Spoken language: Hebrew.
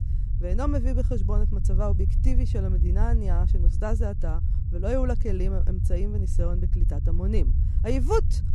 ואינו מביא בחשבון את מצבה האובייקטיבי של המדינה הענייה שנוסדה זה עתה, ולא היו לה כלים, אמצעים וניסיון בקליטת המונים. העיוות